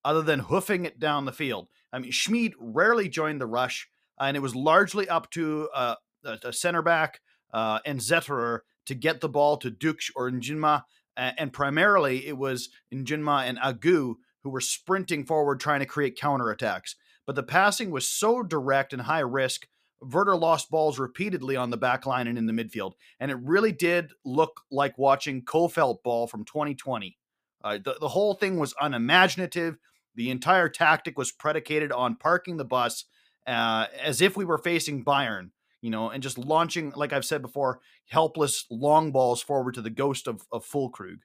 other than hoofing it down the field. I mean, Schmid rarely joined the rush, uh, and it was largely up to uh, a, a center back, uh, and Zetterer to get the ball to Dux or Njinma. Uh, and primarily, it was Njinma and Agu who were sprinting forward, trying to create counterattacks. But the passing was so direct and high risk, Werder lost balls repeatedly on the back line and in the midfield. And it really did look like watching Kofelt ball from 2020. Uh, the, the whole thing was unimaginative. The entire tactic was predicated on parking the bus uh, as if we were facing Bayern you know and just launching like i've said before helpless long balls forward to the ghost of, of full Krug,